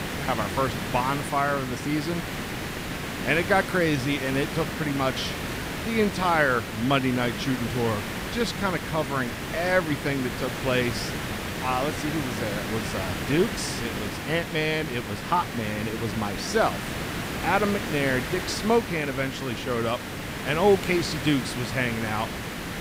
have our first bonfire of the season, and it got crazy and it took pretty much the entire Monday night shooting tour, just kind of covering everything that took place. Uh, let's see who was there. It was uh, Dukes. It was Ant Man. It was Hotman, It was myself, Adam McNair, Dick Smokehand. Eventually showed up, and old Casey Dukes was hanging out.